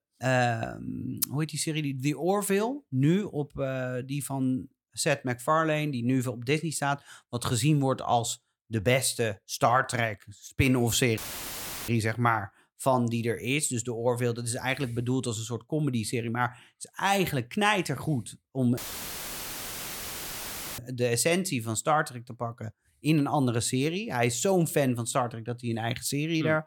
uh, hoe heet die serie? The Orville, nu op uh, die van Seth MacFarlane, die nu op Disney staat, wat gezien wordt als de beste Star Trek spin-off-serie, zeg maar, van die er is. Dus The Orville, dat is eigenlijk bedoeld als een soort comedy-serie, maar het is eigenlijk goed om de essentie van Star Trek te pakken in een andere serie. Hij is zo'n fan van Star Trek dat hij een eigen serie ervan